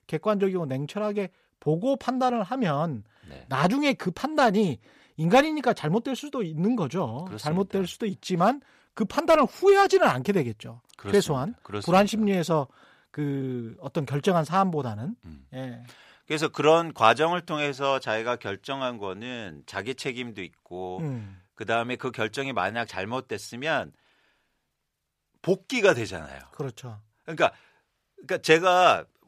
객관적이고 냉철하게 보고 판단을 하면, 네. 나중에 그 판단이 인간이니까 잘못될 수도 있는 거죠. 그렇습니다. 잘못될 수도 있지만. 그 판단을 후회하지는 않게 되겠죠. 최소한 불안 심리에서 그 어떤 결정한 사안보다는. 음. 예. 그래서 그런 과정을 통해서 자기가 결정한 거는 자기 책임도 있고, 음. 그 다음에 그 결정이 만약 잘못됐으면 복귀가 되잖아요. 그렇죠. 그러니까 그러니까 제가